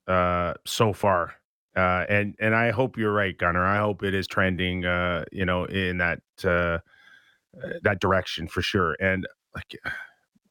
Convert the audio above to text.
so far uh, and And I hope you're right, gunner. I hope it is trending uh, you know in that uh, that direction for sure. and like uh,